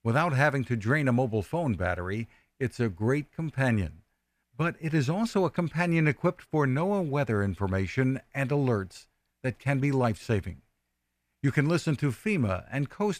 without having to drain a mobile phone battery, it's a great companion. But it is also a companion equipped for NOAA weather information and alerts that can be life saving. You can listen to FEMA and